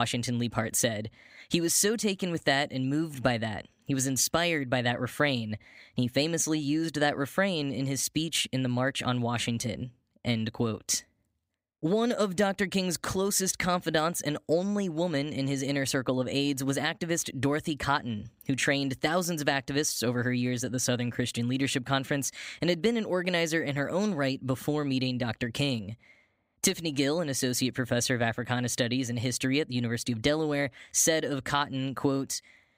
Leapart said. He was so taken with that and moved by that. He was inspired by that refrain. He famously used that refrain in his speech in the March on Washington, end quote. One of Dr. King's closest confidants and only woman in his inner circle of aides was activist Dorothy Cotton, who trained thousands of activists over her years at the Southern Christian Leadership Conference and had been an organizer in her own right before meeting Dr. King. Tiffany Gill, an associate professor of Africana studies and history at the University of Delaware, said of Cotton, quote,